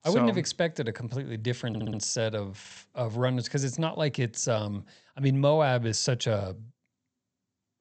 i so. wouldn't have expected a completely different set of of runners cuz it's not like it's um i mean Moab is such a